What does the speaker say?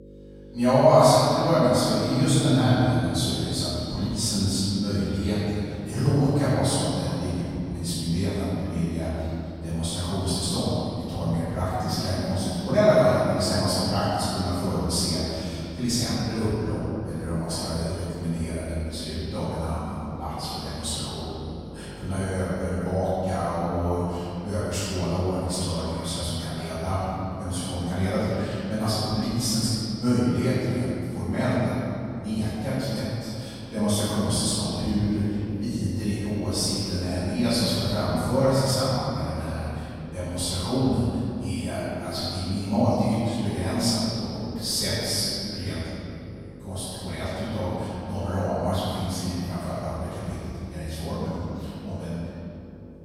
Ja, alltså, till att börja med så i just den här delen så är det ju så att polisens möjligheter, det råkar vara så att det ligger på polismyndigheten att bevilja demonstrationstillstånd, vilket har mer praktiska än konstitutionella skäl, det vill säga man ska praktiskt kunna förutse till exempel upplopp eller om man ska rekommendera eller besluta om en annan plats för demonstrationen. och Kunna övervaka och överskåda ordningsstörningar och sådär som kan leda demonstrationer kan leda till. Men alltså polisens möjlighet rent formellt att neka ett demonstrationstillstånd, hur vidrig åsikten än är som ska framföras i samband med den här demonstrationen, det är, alltså det är minimalt, det är ytterst begränsat och, och sätts rent konstitutionellt av de ramar som finns i framförallt andra kapitlet i regeringsformen om, om en